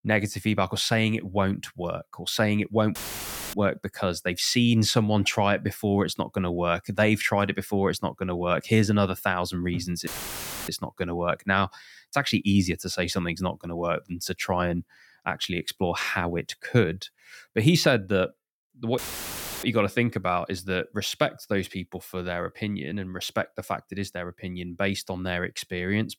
negative feedback or saying it won't work or saying it won't work because they've seen someone try it before it's not going to work they've tried it before it's not going to work here's another thousand reasons mm-hmm. it's not going to work now it's actually easier to say something's not going to work than to try and actually explore how it could. But he said that what you gotta think about is that respect those people for their opinion and respect the fact it is their opinion based on their experience,